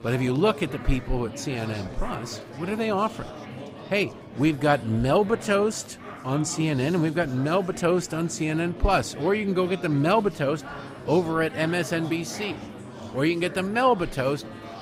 but if you look at the people at cnn plus what are they offering hey we've got melba toast on CNN, and we've got Melba Toast on CNN Plus. Or you can go get the Melba Toast over at MSNBC. Or you can get the Melba Toast